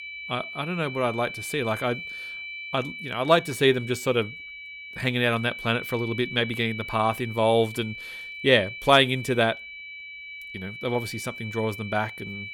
I, I don't know what I'd like to see. Like I, I you know I'd like to see them just sort of hanging out on that planet for a little bit. Maybe getting the path involved and yeah, playing into that. You know, obviously something draws them back and